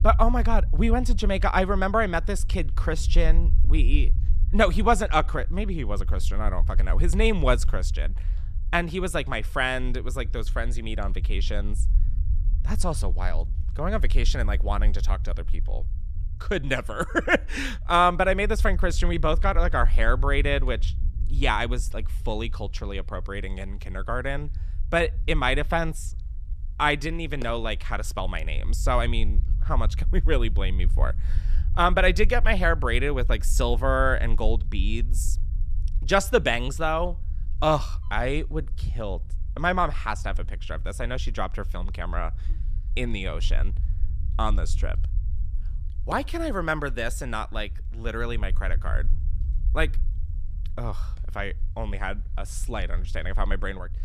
But oh my God, we went to Jamaica. I remember I met this kid, Christian. We, no, he wasn't a Christian. Maybe he was a Christian. I don't fucking know. His name was Christian. And he was like my friend. It was like those friends you meet on vacations. That's also wild. Going on vacation and like wanting to talk to other people could never um, but i made this friend christian we both got like our hair braided which yeah i was like fully culturally appropriating in kindergarten but in my defense i didn't even know like how to spell my name so i mean how much can we really blame me for um, but i did get my hair braided with like silver and gold beads just the bangs though ugh i would kill t- my mom has to have a picture of this i know she dropped her film camera in the ocean on this trip why can I remember this and not like literally my credit card? Like, ugh! If I only had a slight understanding of how my brain worked,